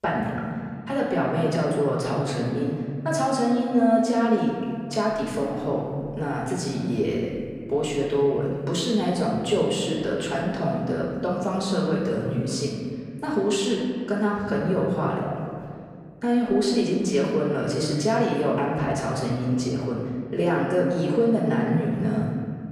伴娘，他的表妹叫做曹成英。那曹成英呢，家里家底丰厚，那自己也。博学多闻，不是那种旧式的传统的东方社会的女性。那胡适跟她很有话聊。但因为胡适已经结婚了，其实家里也有安排曹诚英结婚。两个已婚的男女呢